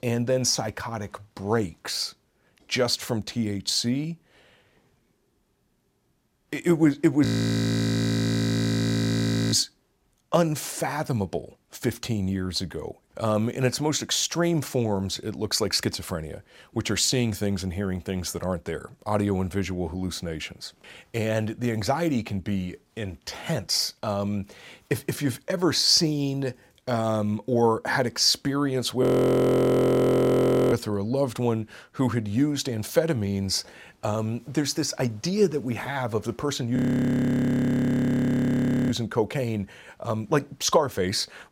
and then psychotic breaks just from thc it, it, was, it was unfathomable 15 years ago um, in its most extreme forms, it looks like schizophrenia, which are seeing things and hearing things that aren't there, audio and visual hallucinations. And the anxiety can be intense. Um, if, if you've ever seen um, or had experience with or a loved one who had used amphetamines, um, there's this idea that we have of the person using cocaine, um, like Scarface,